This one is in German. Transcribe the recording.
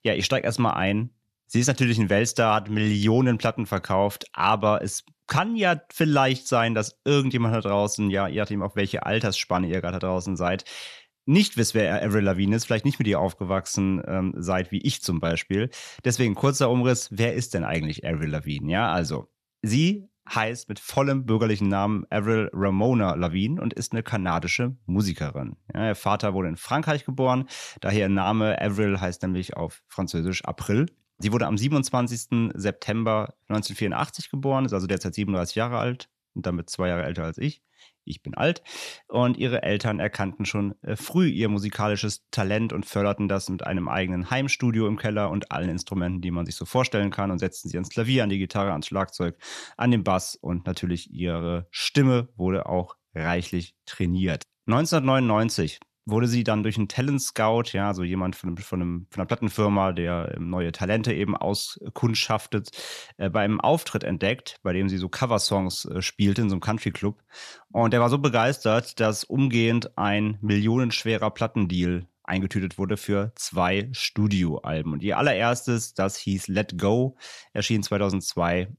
ja, ich steige erstmal ein. Sie ist natürlich ein Weltstar, hat Millionen Platten verkauft. Aber es kann ja vielleicht sein, dass irgendjemand da draußen, ja, ihr habt eben auch welche Altersspanne ihr gerade da draußen seid nicht wisst, wer er, Avril Lavigne ist, vielleicht nicht mit ihr aufgewachsen ähm, seid, wie ich zum Beispiel. Deswegen kurzer Umriss, wer ist denn eigentlich Avril Lavigne? Ja, also sie heißt mit vollem bürgerlichen Namen Avril Ramona Lavigne und ist eine kanadische Musikerin. Ja, ihr Vater wurde in Frankreich geboren, daher Name Avril heißt nämlich auf Französisch April. Sie wurde am 27. September 1984 geboren, ist also derzeit 37 Jahre alt und damit zwei Jahre älter als ich. Ich bin alt und ihre Eltern erkannten schon früh ihr musikalisches Talent und förderten das mit einem eigenen Heimstudio im Keller und allen Instrumenten, die man sich so vorstellen kann und setzten sie ans Klavier, an die Gitarre, ans Schlagzeug, an den Bass und natürlich ihre Stimme wurde auch reichlich trainiert. 1999 wurde sie dann durch einen Talent Scout, ja, so jemand von, von einem von einer Plattenfirma, der neue Talente eben auskundschaftet, äh, bei einem Auftritt entdeckt, bei dem sie so Cover Songs äh, spielte in so einem Country Club, und der war so begeistert, dass umgehend ein millionenschwerer Plattendeal eingetütet wurde für zwei Studioalben und ihr allererstes, das hieß Let Go, erschien 2002